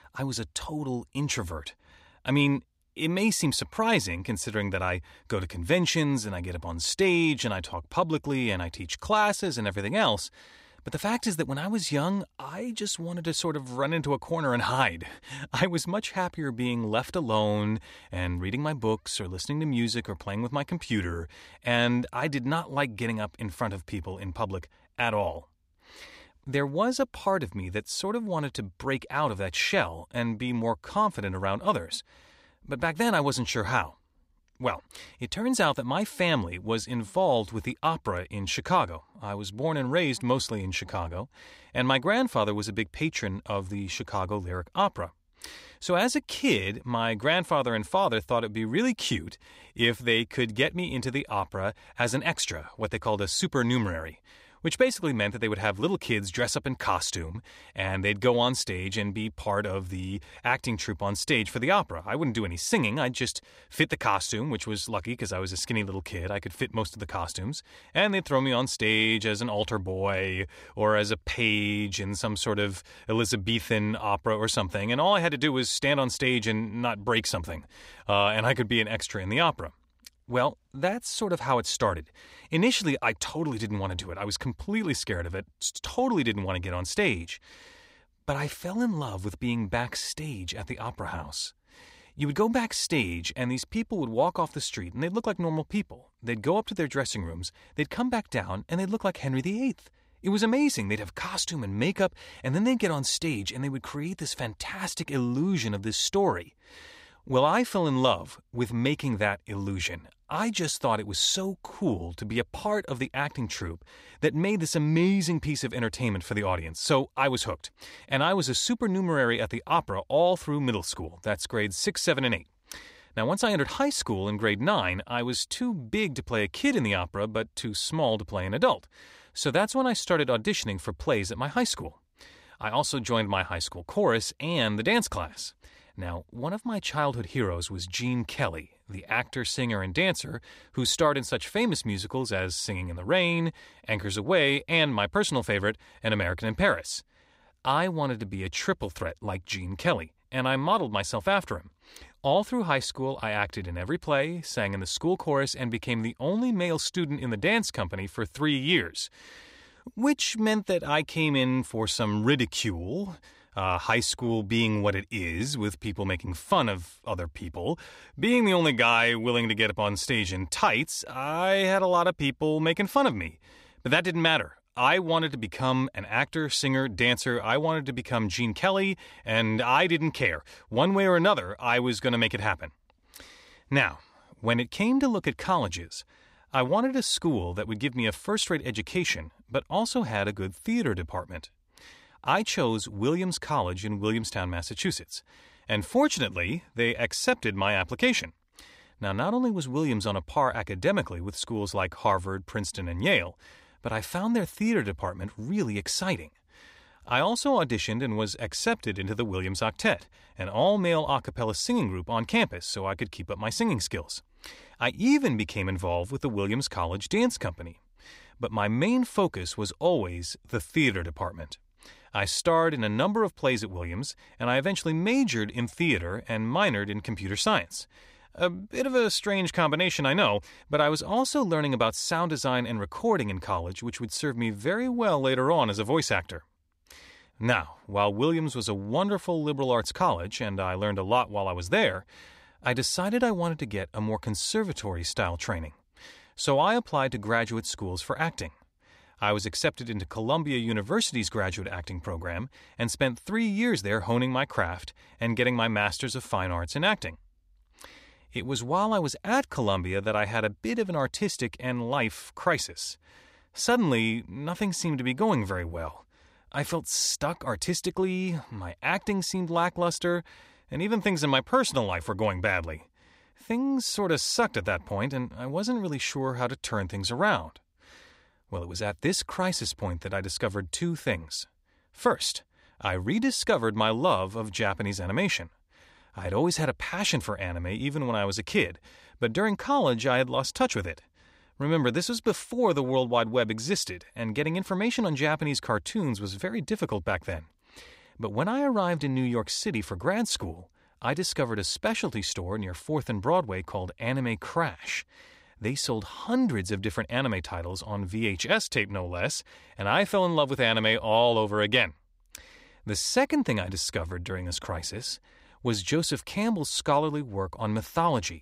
I was a total introvert. I mean, it may seem surprising, considering that I go to conventions and I get up on stage and I talk publicly and I teach classes and everything else, but the fact is that when I was young, I just wanted to sort of run into a corner and hide. I was much happier being left alone and reading my books or listening to music or playing with my computer, and I did not like getting up in front of people in public at all. There was a part of me that sort of wanted to break out of that shell and be more confident around others. But back then, I wasn't sure how. Well, it turns out that my family was involved with the opera in Chicago. I was born and raised mostly in Chicago, and my grandfather was a big patron of the Chicago Lyric Opera. So, as a kid, my grandfather and father thought it would be really cute if they could get me into the opera as an extra, what they called a supernumerary. Which basically meant that they would have little kids dress up in costume and they'd go on stage and be part of the acting troupe on stage for the opera. I wouldn't do any singing, I'd just fit the costume, which was lucky because I was a skinny little kid. I could fit most of the costumes. And they'd throw me on stage as an altar boy or as a page in some sort of Elizabethan opera or something. And all I had to do was stand on stage and not break something, uh, and I could be an extra in the opera. Well, that's sort of how it started. Initially, I totally didn't want to do it. I was completely scared of it. Totally didn't want to get on stage. But I fell in love with being backstage at the Opera House. You would go backstage, and these people would walk off the street, and they'd look like normal people. They'd go up to their dressing rooms, they'd come back down, and they'd look like Henry VIII. It was amazing. They'd have costume and makeup, and then they'd get on stage, and they would create this fantastic illusion of this story. Well, I fell in love with making that illusion. I just thought it was so cool to be a part of the acting troupe that made this amazing piece of entertainment for the audience. So I was hooked. And I was a supernumerary at the opera all through middle school. That's grades 6, 7, and 8. Now, once I entered high school in grade 9, I was too big to play a kid in the opera, but too small to play an adult. So that's when I started auditioning for plays at my high school. I also joined my high school chorus and the dance class. Now, one of my childhood heroes was Gene Kelly, the actor, singer, and dancer who starred in such famous musicals as Singing in the Rain, Anchors Away, and my personal favorite, An American in Paris. I wanted to be a triple threat like Gene Kelly, and I modeled myself after him. All through high school, I acted in every play, sang in the school chorus, and became the only male student in the dance company for three years. Which meant that I came in for some ridicule. Uh, high school being what it is, with people making fun of other people, being the only guy willing to get up on stage in tights, I had a lot of people making fun of me. But that didn't matter. I wanted to become an actor, singer, dancer. I wanted to become Gene Kelly, and I didn't care. One way or another, I was going to make it happen. Now, when it came to look at colleges, I wanted a school that would give me a first rate education, but also had a good theater department. I chose Williams College in Williamstown, Massachusetts, and fortunately, they accepted my application. Now, not only was Williams on a par academically with schools like Harvard, Princeton, and Yale, but I found their theater department really exciting. I also auditioned and was accepted into the Williams Octet, an all male a cappella singing group on campus so I could keep up my singing skills. I even became involved with the Williams College Dance Company. But my main focus was always the theater department. I starred in a number of plays at Williams, and I eventually majored in theater and minored in computer science. A bit of a strange combination, I know, but I was also learning about sound design and recording in college, which would serve me very well later on as a voice actor. Now, while Williams was a wonderful liberal arts college, and I learned a lot while I was there, I decided I wanted to get a more conservatory style training. So I applied to graduate schools for acting. I was accepted into Columbia University's graduate acting program and spent three years there honing my craft and getting my Master's of Fine Arts in Acting. It was while I was at Columbia that I had a bit of an artistic and life crisis. Suddenly, nothing seemed to be going very well. I felt stuck artistically, my acting seemed lackluster, and even things in my personal life were going badly. Things sort of sucked at that point, and I wasn't really sure how to turn things around. Well, it was at this crisis point that I discovered two things. First, I rediscovered my love of Japanese animation. I had always had a passion for anime, even when I was a kid, but during college I had lost touch with it. Remember, this was before the World Wide Web existed, and getting information on Japanese cartoons was very difficult back then. But when I arrived in New York City for grad school, I discovered a specialty store near 4th and Broadway called Anime Crash. They sold hundreds of different anime titles on VHS tape, no less, and I fell in love with anime all over again. The second thing I discovered during this crisis was Joseph Campbell's scholarly work on mythology.